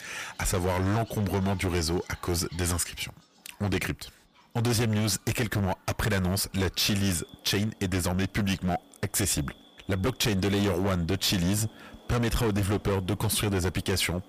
à savoir l'encombrement du réseau à cause des inscriptions. On décrypte. En deuxième news, et quelques mois après l'annonce, la Chili's Chain est désormais publiquement accessible. La blockchain de Layer 1 de Chiliz permettra aux développeurs de construire des applications